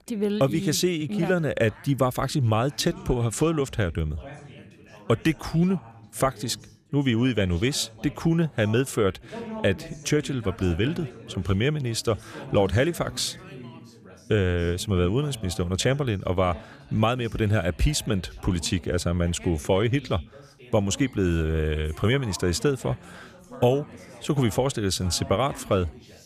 de vil. Og vi i, kan se i kilderne, at de var faktisk meget tæt på at have fået lufthavn Og det kunne faktisk... Nu er vi ude i, hvad nu hvis. Det kunne have medført, at Churchill var blevet væltet som premierminister. Lord Halifax, øh, som har været udenrigsminister under Chamberlain, og var meget mere på den her appeasement-politik, altså at man skulle føje Hitler, var måske blevet øh, premierminister i stedet for. Og så kunne vi forestille os en separat fred